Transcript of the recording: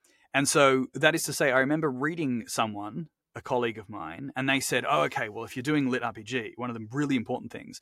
and so that is to say, I remember reading someone, a colleague of mine, and they said, "Oh okay, well, if you're doing lit RPG, one of the really important things